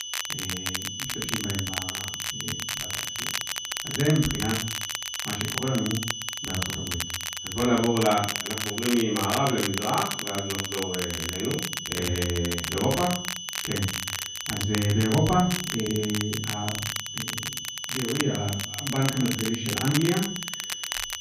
בהם, בהם ב, בתעשייה. אז זה מבחינת מה שקורה לנו בארצות הברית. אז בואו נעבור ל... אנחנו עוברים ממערב למזרח, ואז נחזור אלינו. כן. אה, אירופה? כן. אז באירופה, ה-BOOE, אה, אה, הבנק המרכזי של אנגליה,